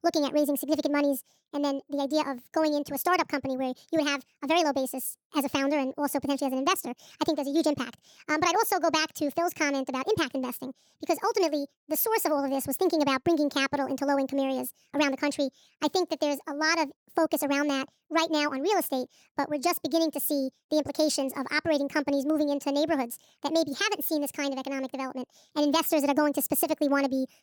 looking at raising significant monies and then the idea of going into a startup company where you would have a very low basis as a founder and also potentially as an investor. I think there's a huge impact. Um, but I'd also go back to Phil's comment about impact investing because ultimately the source of all of this was thinking about bringing capital into low income areas around the country. I think that there's a lot of focus around that right now on real estate, but we're just beginning to see the implications of operating companies moving into neighborhoods that maybe haven't seen this kind of economic development and investors that are going to specifically want to be